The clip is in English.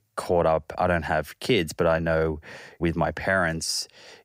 caught up I don't have kids but I know with my parents